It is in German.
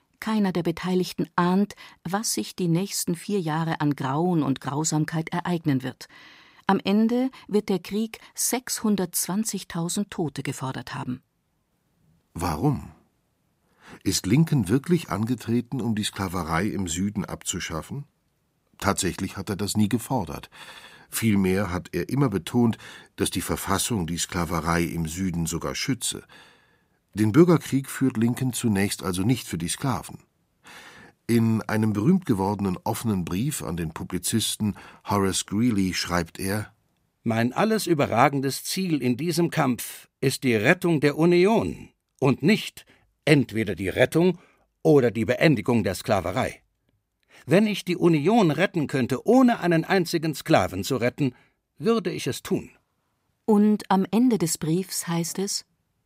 Keiner der Beteiligten ahnt, was sich die nächsten vier Jahre an Grauen und Grausamkeit ereignen wird. Am Ende wird der Krieg 620.000 Tote gefordert haben. Warum? Ist Lincoln wirklich angetreten, um die Sklaverei im Süden abzuschaffen? Tatsächlich hat er das nie gefordert. Vielmehr hat er immer betont, dass die Verfassung die Sklaverei im Süden sogar schütze. Den Bürgerkrieg führt Lincoln zunächst also nicht für die Sklaven. In einem berühmt gewordenen offenen Brief an den Publizisten Horace Greeley schreibt er: Mein alles überragendes Ziel in diesem Kampf ist die Rettung der Union und nicht entweder die Rettung oder die Beendigung der Sklaverei. Wenn ich die Union retten könnte, ohne einen einzigen Sklaven zu retten, würde ich es tun. Und am Ende des Briefs heißt es